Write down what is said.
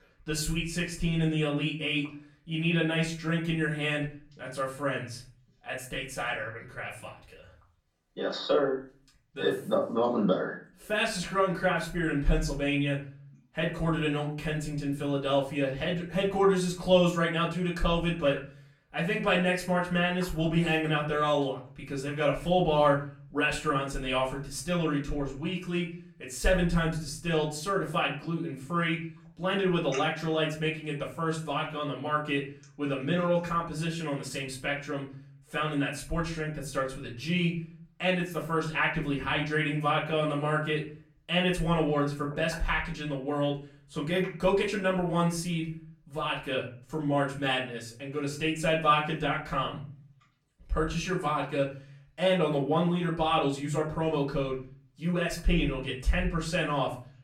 the sweet sixteen and the Elite Eight you need a nice drink in your hand that's our friends at stateside urban craft vodka yes sir it's no, nothing better fastest growing craft spirit in pennsylvania headquartered in old kensington philadelphia Head, headquarters is closed right now due to covid but i think by next march madness we'll be hanging out there a lot because they've got a full bar restaurants and they offer distillery tours weekly it's seven times distilled certified gluten free Blended with electrolytes, making it the first vodka on the market with a mineral composition on the same spectrum found in that sports drink that starts with a G. And it's the first actively hydrating vodka on the market. And it's won awards for best package in the world. So get, go get your number one seed vodka for March Madness and go to statesidevodka.com, purchase your vodka, and on the one liter bottles, use our promo code USP and you'll get 10% off.